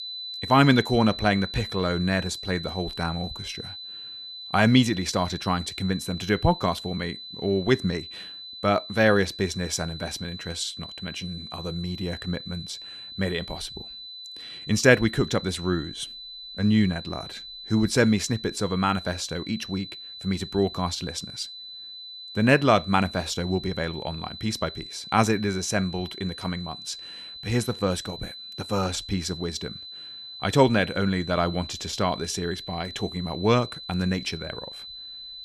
If I'm in the corner playing the piccolo, Ned has played the whole damn orchestra. I immediately started trying to convince them to do a podcast for me, or with me. But various business and investment interests, not to mention other media commitments, made it impossible. Instead, we cooked up this ruse, a new Ned Ludd, who would send me snippets of a manifesto each week for me to broadcast to listeners. The Ned Ludd manifesto will be available online, piece by piece, as it is assembled in the coming months. But here's the first gobbit, the first piece of wisdom. I told Ned only that I wanted to start this series by talking about work and the nature thereof.